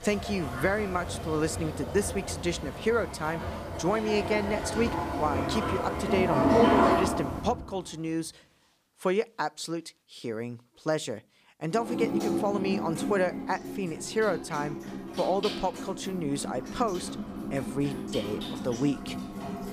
Thank you very much for listening to this week's edition of Hero Time. Join me again next week while I keep you up to date on all the latest in pop culture news for your absolute hearing pleasure. And don't forget, you can follow me on Twitter at Phoenix Hero Time for all the pop culture news I post every day of the week.